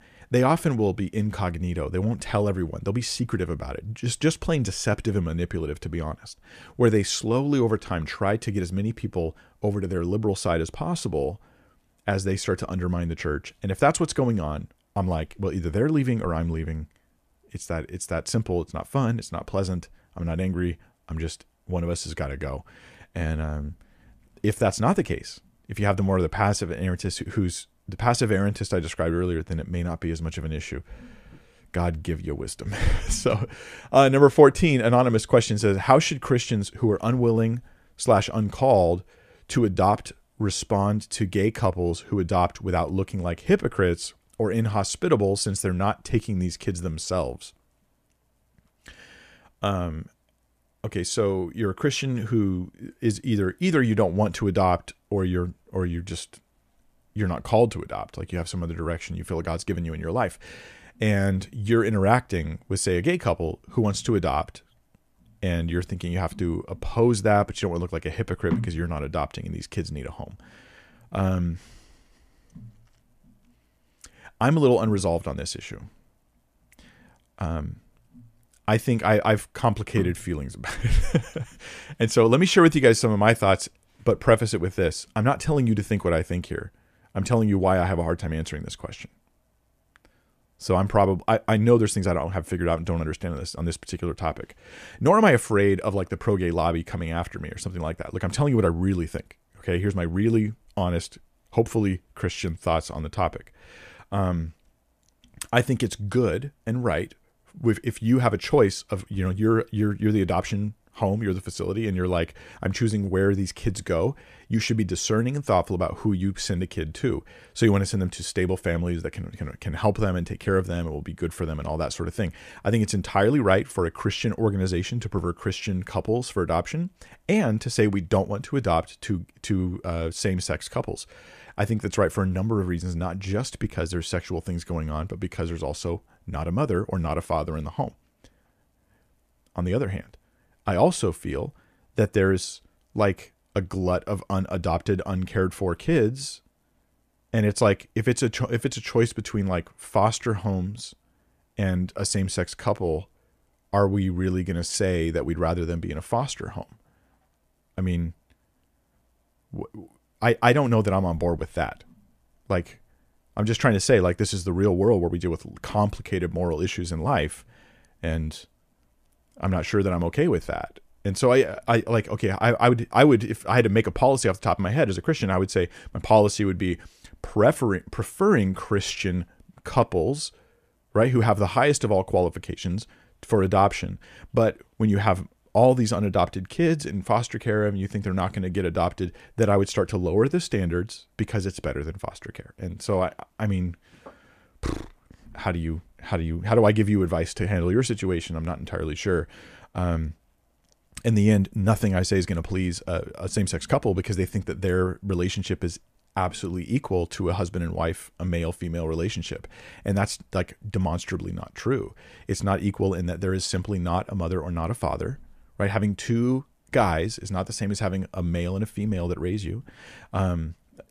They often will be incognito. They won't tell everyone. They'll be secretive about it. Just, just plain deceptive and manipulative, to be honest. Where they slowly over time try to get as many people over to their liberal side as possible, as they start to undermine the church. And if that's what's going on, I'm like, well, either they're leaving or I'm leaving. It's that. It's that simple. It's not fun. It's not pleasant. I'm not angry. I'm just one of us has got to go. And um, if that's not the case, if you have the more of the passive inheritors who, who's the passive errantist I described earlier, then it may not be as much of an issue. God give you wisdom. so uh, number 14, anonymous question says, How should Christians who are unwilling slash uncalled to adopt respond to gay couples who adopt without looking like hypocrites or inhospitable since they're not taking these kids themselves? Um okay, so you're a Christian who is either either you don't want to adopt or you're or you're just you're not called to adopt. Like you have some other direction you feel like God's given you in your life. And you're interacting with, say, a gay couple who wants to adopt. And you're thinking you have to oppose that, but you don't want to look like a hypocrite because you're not adopting and these kids need a home. Um, I'm a little unresolved on this issue. Um, I think I have complicated feelings about it. and so let me share with you guys some of my thoughts, but preface it with this I'm not telling you to think what I think here i'm telling you why i have a hard time answering this question so i'm probably I, I know there's things i don't have figured out and don't understand on this on this particular topic nor am i afraid of like the pro-gay lobby coming after me or something like that Look, i'm telling you what i really think okay here's my really honest hopefully christian thoughts on the topic um i think it's good and right with if you have a choice of you know you're you're you're the adoption home you're the facility and you're like i'm choosing where these kids go you should be discerning and thoughtful about who you send a kid to so you want to send them to stable families that can, can can help them and take care of them it will be good for them and all that sort of thing i think it's entirely right for a christian organization to prefer christian couples for adoption and to say we don't want to adopt to, to uh, same-sex couples i think that's right for a number of reasons not just because there's sexual things going on but because there's also not a mother or not a father in the home on the other hand I also feel that there's like a glut of unadopted uncared for kids and it's like if it's a cho- if it's a choice between like foster homes and a same-sex couple are we really going to say that we'd rather them be in a foster home I mean w- I I don't know that I'm on board with that like I'm just trying to say like this is the real world where we deal with complicated moral issues in life and I'm not sure that I'm okay with that. And so I I like, okay, I, I would I would if I had to make a policy off the top of my head as a Christian, I would say my policy would be prefer- preferring Christian couples, right, who have the highest of all qualifications for adoption. But when you have all these unadopted kids in foster care and you think they're not gonna get adopted, that I would start to lower the standards because it's better than foster care. And so I I mean how do you how do you how do i give you advice to handle your situation i'm not entirely sure um in the end nothing i say is going to please a, a same-sex couple because they think that their relationship is absolutely equal to a husband and wife a male female relationship and that's like demonstrably not true it's not equal in that there is simply not a mother or not a father right having two guys is not the same as having a male and a female that raise you um